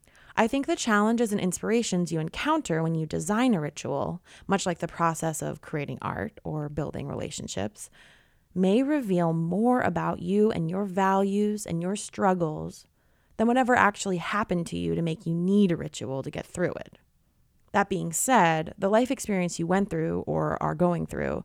I think the challenges and inspirations you encounter when you design a ritual, much like the process of creating art or building relationships, may reveal more about you and your values and your struggles than whatever actually happened to you to make you need a ritual to get through it. That being said, the life experience you went through or are going through,